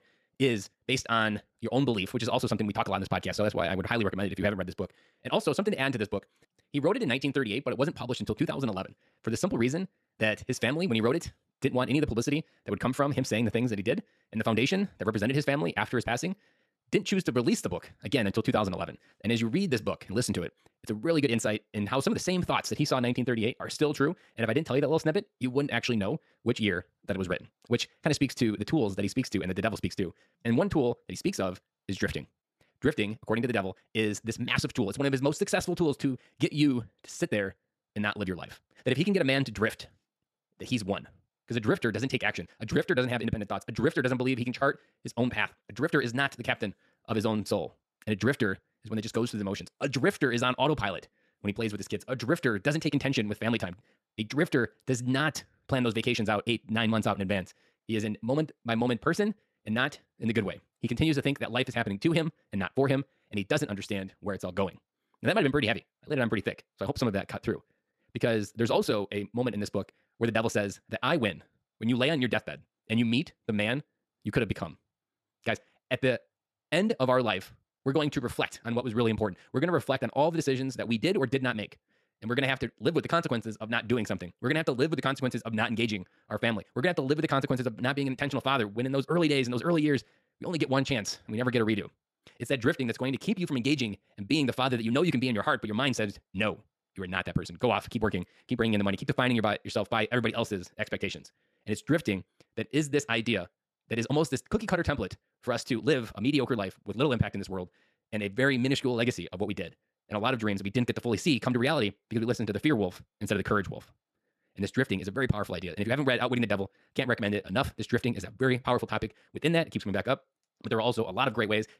is based on. Your own belief, which is also something we talk a lot in this podcast. So that's why I would highly recommend it if you haven't read this book. And also, something to add to this book he wrote it in 1938, but it wasn't published until 2011 for the simple reason that his family, when he wrote it, didn't want any of the publicity that would come from him saying the things that he did. And the foundation that represented his family after his passing didn't choose to release the book again until 2011. And as you read this book and listen to it, it's a really good insight in how some of the same thoughts that he saw in 1938 are still true. And if I didn't tell you that little snippet, you wouldn't actually know which year that it was written, which kind of speaks to the tools that he speaks to and that the devil speaks to. And one tool that he speaks of is drifting. Drifting, according to the devil, is this massive tool, it's one of his most successful tools to get you. To sit there and not live your life. That if he can get a man to drift, that he's one. Because a drifter doesn't take action. A drifter doesn't have independent thoughts. A drifter doesn't believe he can chart his own path. A drifter is not the captain of his own soul. And a drifter is one that just goes through the motions. A drifter is on autopilot when he plays with his kids. A drifter doesn't take intention with family time. A drifter does not plan those vacations out eight, nine months out in advance. He is a moment by moment person and not in the good way. He continues to think that life is happening to him and not for him. And he doesn't understand where it's all going. Now, that might have been pretty heavy. I laid it on pretty thick. So I hope some of that cut through. Because there's also a moment in this book where the devil says that I win when you lay on your deathbed. And you meet the man you could have become. Guys, at the end of our life, we're going to reflect on what was really important. We're gonna reflect on all the decisions that we did or did not make. And we're gonna to have to live with the consequences of not doing something. We're gonna to have to live with the consequences of not engaging our family. We're gonna to have to live with the consequences of not being an intentional father when, in those early days, in those early years, we only get one chance and we never get a redo. It's that drifting that's going to keep you from engaging and being the father that you know you can be in your heart, but your mind says, no, you are not that person. Go off, keep working, keep bringing in the money, keep defining your body, yourself by everybody else's expectations. And it's drifting that is this idea that is almost this cookie cutter template for us to live a mediocre life with little impact in this world and a very minuscule legacy of what we did and a lot of dreams that we didn't get to fully see come to reality because we listened to the fear wolf instead of the courage wolf. And this drifting is a very powerful idea. And if you haven't read Outwitting the Devil, can't recommend it enough. This drifting is that very powerful topic within that. It keeps coming back up. But there are also a lot of great ways